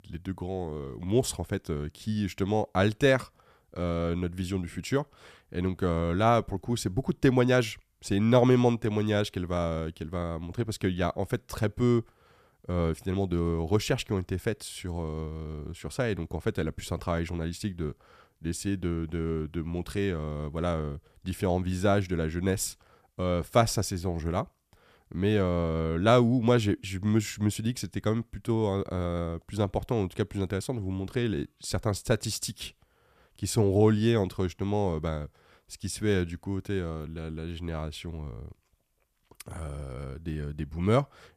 les deux grands euh, monstres en fait euh, qui justement altèrent euh, notre vision du futur. Et donc euh, là pour le coup c'est beaucoup de témoignages, c'est énormément de témoignages qu'elle va, qu'elle va montrer parce qu'il y a en fait très peu euh, finalement de recherches qui ont été faites sur, euh, sur ça. Et donc en fait elle a plus un travail journalistique de, d'essayer de, de, de montrer euh, voilà, euh, différents visages de la jeunesse euh, face à ces enjeux-là. Mais euh, là où moi je me suis dit que c'était quand même plutôt euh, plus important, en tout cas plus intéressant de vous montrer certaines statistiques qui sont reliées entre justement euh, bah, ce qui se fait du côté euh, de la, la génération euh, euh, des, euh, des boomers